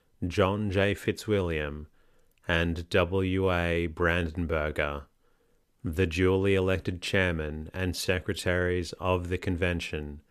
John J. Fitzwilliam, and W. A. Brandenburger the duly elected chairman and secretaries of the convention